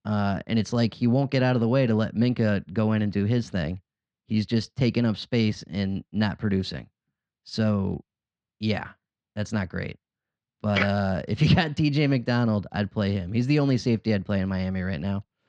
Uh, and it's like he won't get out of the way to let Minka go in and do his thing. He's just taking up space and not producing. So, yeah, that's not great. But uh, if you got DJ McDonald, I'd play him. He's the only safety I'd play in Miami right now.